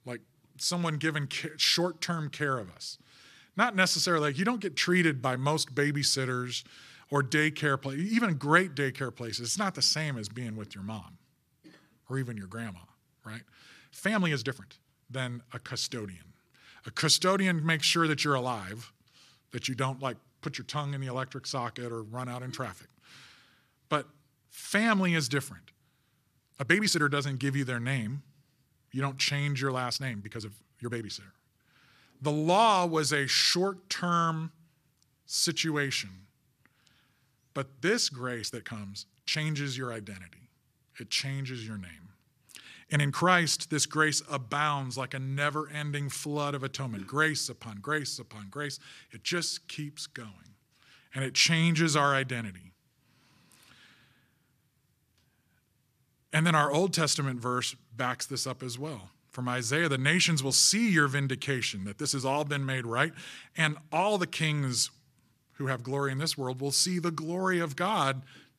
like someone given short term care of us. Not necessarily like you don't get treated by most babysitters or daycare places, even great daycare places. It's not the same as being with your mom or even your grandma, right? Family is different than a custodian, a custodian makes sure that you're alive that you don't like put your tongue in the electric socket or run out in traffic. But family is different. A babysitter doesn't give you their name. You don't change your last name because of your babysitter. The law was a short-term situation. But this grace that comes changes your identity. It changes your name. And in Christ, this grace abounds like a never ending flood of atonement. Grace upon grace upon grace. It just keeps going and it changes our identity. And then our Old Testament verse backs this up as well. From Isaiah the nations will see your vindication that this has all been made right. And all the kings who have glory in this world will see the glory of God